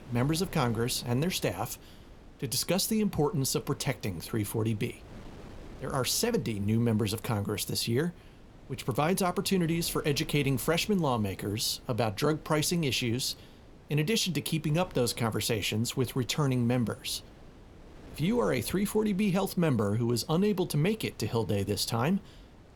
members of Congress and their staff to discuss the importance of protecting 340B. There are 70 new members of Congress this year, which provides opportunities for educating freshman lawmakers about drug pricing issues in addition to keeping up those conversations with returning members if you are a 340b health member who is unable to make it to hill Day this time